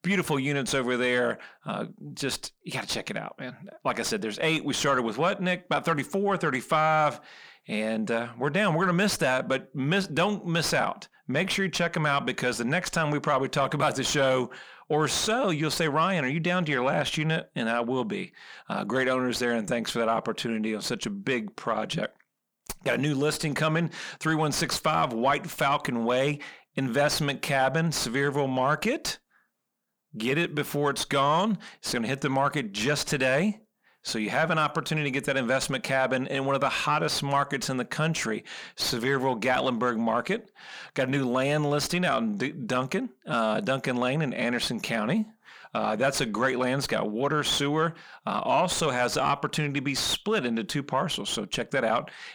Beautiful units over there. Uh, just, you got to check it out, man. Like I said, there's eight. We started with what, Nick? About 34, 35. And uh, we're down. We're going to miss that, but miss, don't miss out. Make sure you check them out because the next time we probably talk about the show or so, you'll say, Ryan, are you down to your last unit? And I will be. Uh, great owners there. And thanks for that opportunity on such a big project. Got a new listing coming, 3165 White Falcon Way Investment Cabin, Sevierville Market. Get it before it's gone. It's going to hit the market just today. So you have an opportunity to get that investment cabin in one of the hottest markets in the country, Sevierville Gatlinburg Market. Got a new land listing out in Duncan, uh, Duncan Lane in Anderson County. Uh, that's a great land. it's got water, sewer. Uh, also has the opportunity to be split into two parcels. so check that out.